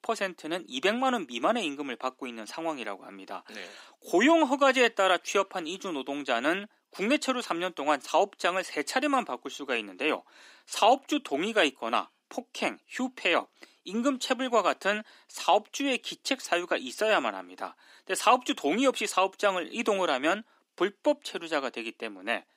37.9%는 200만 원 미만의 임금을 받고 있는 상황이라고 합니다. 네. 고용 허가제에 따라 취업한 이주노동자는 국내 체류 3년 동안 사업장을 세차례만 바꿀 수가 있는데요. 사업주 동의가 있거나 폭행, 휴폐업, 임금 체불과 같은 사업주의 기책 사유가 있어야만 합니다. 사업주 동의 없이 사업장을 이동을 하면 불법 체류자가 되기 때문에